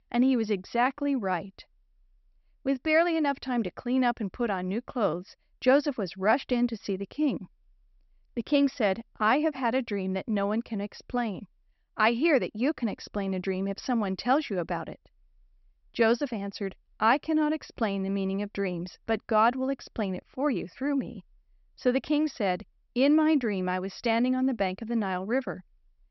and he was exactly right. With barely enough time to clean up and put on new clothes, Joseph was rushed in to see the king. The king said, I have had a dream that no one can explain. I hear that you can explain a dream if someone tells you about it. Joseph answered, I cannot explain the meaning of dreams, but God will explain it for you through me." So the king said: "In my dream I was standing on the bank of the Nile River;